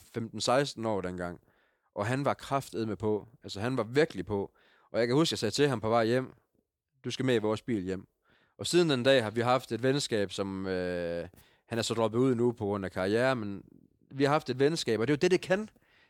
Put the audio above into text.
15-16 år dengang. Og han var kraftet med på. Altså han var virkelig på. Og jeg kan huske, at jeg sagde til ham på vej hjem, du skal med i vores bil hjem. Og siden den dag har vi haft et venskab, som øh, han er så droppet ud nu på grund af karriere, men vi har haft et venskab, og det er jo det, det kan. Det er